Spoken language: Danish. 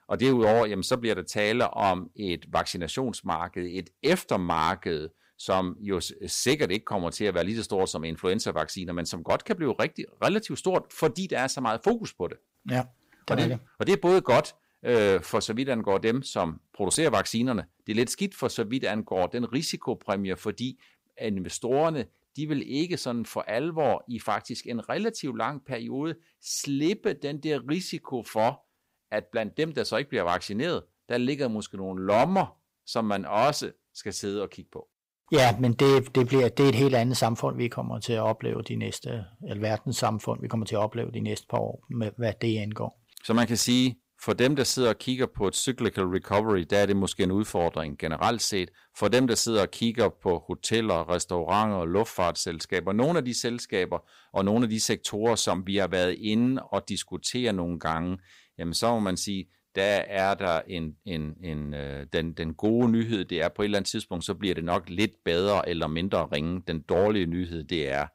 Og derudover, jamen, så bliver der tale om et vaccinationsmarked, et eftermarked, som jo sikkert ikke kommer til at være lige så stort som influenzavacciner, men som godt kan blive rigtig, relativt stort, fordi der er så meget fokus på det. Ja, det og, det, er det. og det er både godt øh, for så vidt angår dem, som producerer vaccinerne. Det er lidt skidt for så vidt angår den risikopræmie, fordi investorerne, de vil ikke sådan for alvor i faktisk en relativt lang periode slippe den der risiko for, at blandt dem, der så ikke bliver vaccineret, der ligger måske nogle lommer, som man også skal sidde og kigge på. Ja, men det, det bliver det er et helt andet samfund, vi kommer til at opleve de næste, eller samfund, vi kommer til at opleve de næste par år, med hvad det angår. Så man kan sige, for dem, der sidder og kigger på et cyclical recovery, der er det måske en udfordring generelt set. For dem, der sidder og kigger på hoteller, restauranter og luftfartselskaber, nogle af de selskaber og nogle af de sektorer, som vi har været inde og diskutere nogle gange, jamen så må man sige der er der en, en, en, den, den gode nyhed, det er, på et eller andet tidspunkt, så bliver det nok lidt bedre eller mindre at ringe. Den dårlige nyhed, det er,